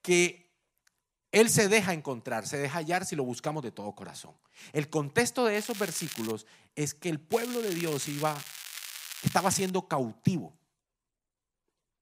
que Él se deja encontrar, se deja hallar si lo buscamos de todo corazón. El contexto de esos versículos es que el pueblo de Dios iba, estaba siendo cautivo,